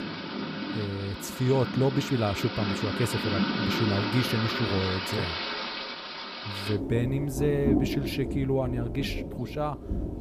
צפיות, לא בשביל לה, שוב פעם, בשביל הכסף, אלא בשביל להרגיש שמישהו רואה את זה. כן. ובין אם זה בשביל שכאילו אני ארגיש תחושה